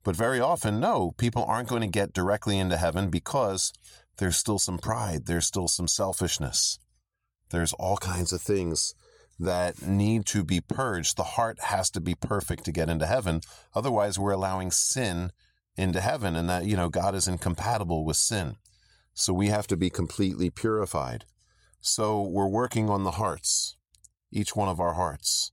But very often, no, people aren't going to get directly into heaven because there's still some pride, there's still some selfishness. There's all kinds of things that need to be purged. The heart has to be perfect to get into heaven. Otherwise, we're allowing sin into heaven, and that, you know, God is incompatible with sin. So we have to be completely purified. So we're working on the hearts, each one of our hearts.